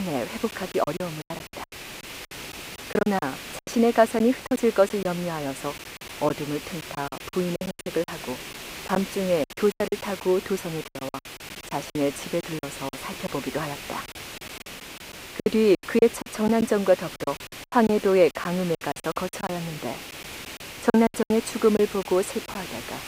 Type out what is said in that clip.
회복하기 어려움을 알았다. 그러나 자신의 가산이 흩어질 것을 염려하여서 어둠을 틈타 부인의 행색을 하고 밤중에 교자를 타고 도성에 들어와 자신의 집에 들러서 살펴보기도 하였다. 그뒤 그의 첩 정난정과 더불어 황해도의 강음에 가서 거처하였는데 정난정의 죽음을 보고 슬퍼하다가